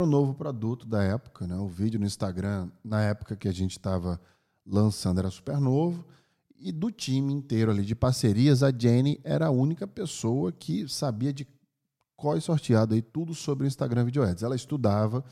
um novo produto da época, né, o vídeo no Instagram, na época que a gente estava lançando era super novo, e do time inteiro ali de parcerias, a Jenny era a única pessoa que sabia de qual e sorteado aí tudo sobre o Instagram Video Ads. Ela estudava